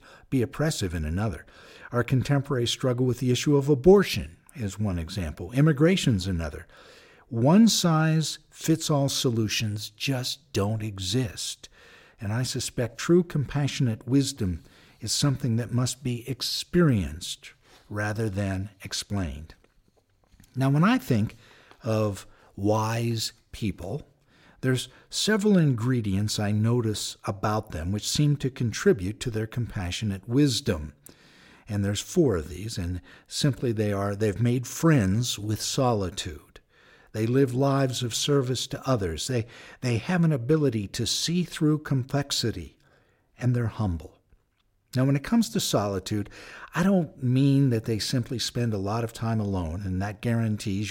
be oppressive in another. Our contemporary struggle with the issue of abortion is one example, immigration is another. One size fits all solutions just don't exist. And I suspect true compassionate wisdom is something that must be experienced rather than explained. Now, when I think of wise people there's several ingredients i notice about them which seem to contribute to their compassionate wisdom and there's four of these and simply they are they've made friends with solitude they live lives of service to others they they have an ability to see through complexity and they're humble now when it comes to solitude i don't mean that they simply spend a lot of time alone and that guarantees